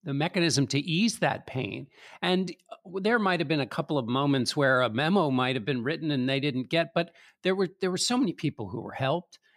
the mechanism to ease that pain and there might have been a couple of moments where a memo might have been written and they didn't get but there were there were so many people who were helped